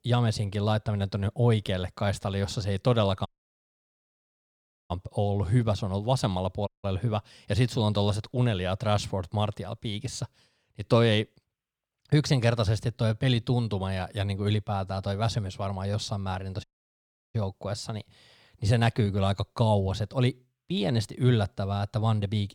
Jamesinkin laittaminen tonne oikealle kaistalle, jossa se ei todellakaan oo ollut hyvä, se on ollut vasemmalla puolella hyvä ja sit sulla on tuollaiset unelia Trashford Martial piikissä, toi ei yksinkertaisesti toi pelituntuma ja, ja niinku ylipäätään toi väsymys varmaan jossain määrin tuossa joukkuessa, niin, niin se näkyy kyllä aika kauas, pienesti yllättävää, että Van de Beek